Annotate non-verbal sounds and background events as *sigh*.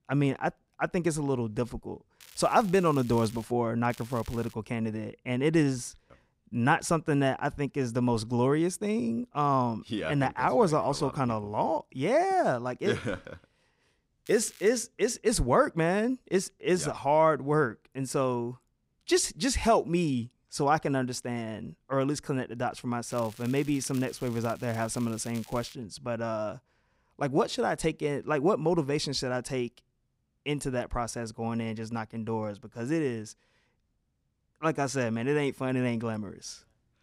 I mean I th- i think it's a little difficult so i've been on the doors before knocking for a political candidate and it is yeah. not something that i think is the most glorious thing um yeah, and the hours are also kind of long. long yeah like it, *laughs* it's, it's it's it's work man it's it's yeah. hard work and so just just help me so i can understand or at least connect the dots for myself and maybe some next waivers out there have some of the same questions but uh like what should i take in like what motivation should i take into that process, going in, just knocking doors because it is, like I said, man, it ain't fun, it ain't glamorous.